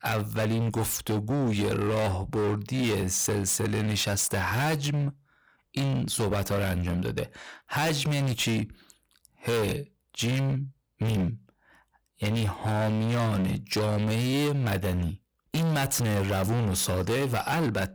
اولین گفتگوی راهبردی سلسله نشست حجم این صحبت ها انجام داده حجم یعنی چی؟ ه جیم میم یعنی حامیان جامعه مدنی این متن روون و ساده و